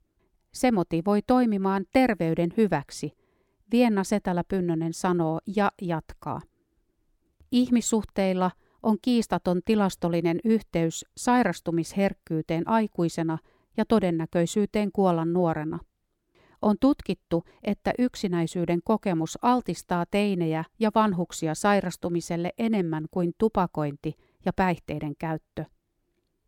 Se voi toimimaan terveyden hyväksi, Vienna Setälä Pynnönen sanoo ja jatkaa. Ihmissuhteilla on kiistaton tilastollinen yhteys sairastumisherkkyyteen aikuisena ja todennäköisyyteen kuolla nuorena. On tutkittu, että yksinäisyyden kokemus altistaa teinejä ja vanhuksia sairastumiselle enemmän kuin tupakointi ja päihteiden käyttö.